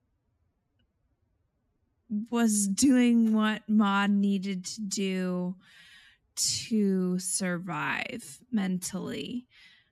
was doing what Maude needed to do to survive mentally, uh,